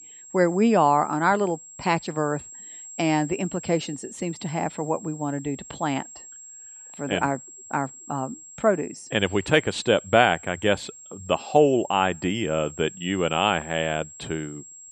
where we are on our little patch of earth and the implications it seems to have for what we want to do to plant for and, the, our our uh, produce and if we take a step back i guess the whole idea that you and i had to